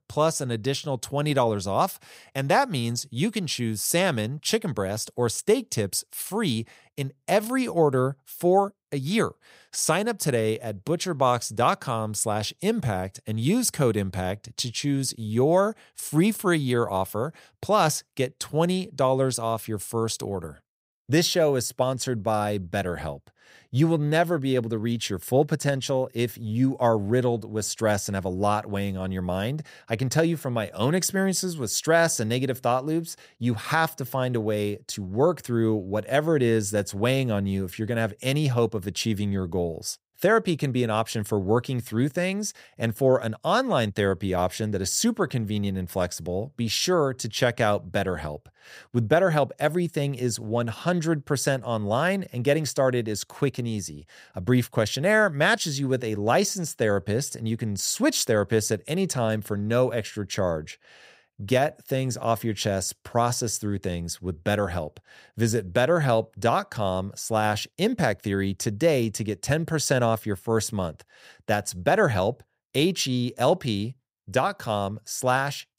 plus an additional $20 off. And that means you can choose salmon, chicken breast, or steak tips free in every order for a year. Sign up today at butcherbox.com/slash impact and use code impact to choose your free-for-a-year offer plus get $20 off your first order. This show is sponsored by BetterHelp. You will never be able to reach your full potential if you are riddled with stress and have a lot weighing on your mind. I can tell you from my own experiences with stress and negative thought loops, you have to find a way to work through whatever it is that's weighing on you if you're going to have any hope of achieving your goals. Therapy can be an option for working through things, and for an online therapy option that is super convenient and flexible, be sure to check out BetterHelp. With BetterHelp, everything is 100% online, and getting started is quick and easy. A brief questionnaire matches you with a licensed therapist, and you can switch therapists at any time for no extra charge. Get things off your chest, process through things with BetterHelp. Visit betterhelp.com slash impacttheory today to get 10% off your first month. That's betterhelp, H-E-L-P.com slash